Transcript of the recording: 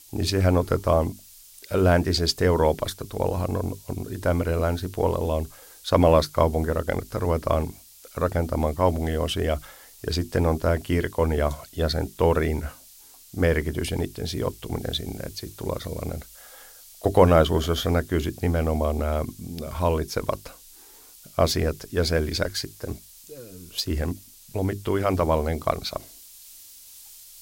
niin sehän otetaan läntisestä Euroopasta. Tuollahan on, on Itämeren länsipuolella on samanlaista kaupunkirakennetta. Ruvetaan rakentamaan kaupungin ja sitten on tämä kirkon ja, ja sen torin merkitys ja niiden sijoittuminen sinne, että siitä tulee sellainen kokonaisuus, jossa näkyy sitten nimenomaan nämä hallitsevat asiat ja sen lisäksi sitten siihen lomittuu ihan tavallinen kansa.